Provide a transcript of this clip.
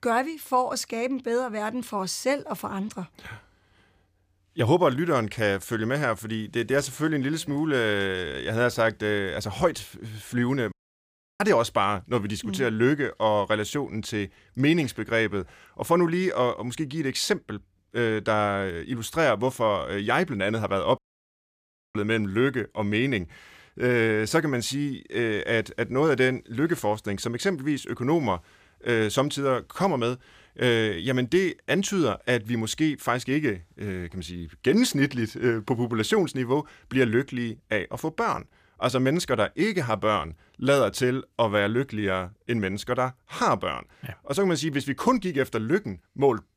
gør vi for at skabe en bedre verden for os selv og for andre. Jeg håber, at lytteren kan følge med her, fordi det, det er selvfølgelig en lille smule, jeg havde sagt, altså højt flyvende, er det også bare, når vi diskuterer mm. lykke og relationen til meningsbegrebet. Og for nu lige at, at måske give et eksempel, der illustrerer, hvorfor jeg blandt andet har været optaget forholdet mellem lykke og mening. Øh, så kan man sige, at, at noget af den lykkeforskning, som eksempelvis økonomer øh, somtider kommer med, øh, jamen det antyder, at vi måske faktisk ikke øh, gennemsnitligt øh, på populationsniveau bliver lykkelige af at få børn. Altså mennesker, der ikke har børn, lader til at være lykkeligere end mennesker, der har børn. Ja. Og så kan man sige, at hvis vi kun gik efter lykken, mål